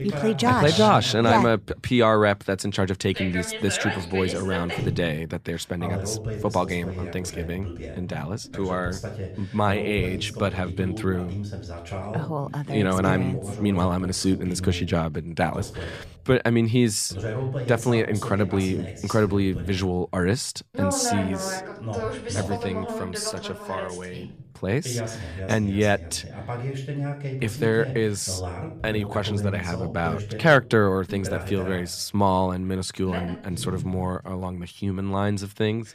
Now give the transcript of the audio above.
you play Josh. I play Josh, and yeah. I'm a PR rep that's in charge of taking this this troop of boys around for the day that they're spending at this football game on Thanksgiving in Dallas, who are my age but have been through a whole other, you know. Experience. And I'm meanwhile I'm in a suit in this cushy job in Dallas, but I mean he's definitely an incredibly incredibly visual artist and sees everything from such a far away place and yet if there is any questions that i have about character or things that feel very small and minuscule and, and sort of more along the human lines of things